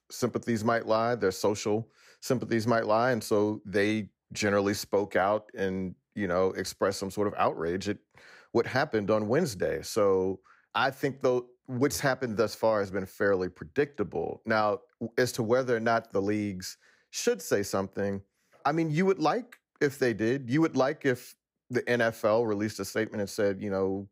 sympathies might lie, their social sympathies might lie. And so they generally spoke out and, you know, expressed some sort of outrage at what happened on Wednesday. So I think though what's happened thus far has been fairly predictable. Now as to whether or not the leagues should say something i mean, you would like if they did. you would like if the nfl released a statement and said, you know,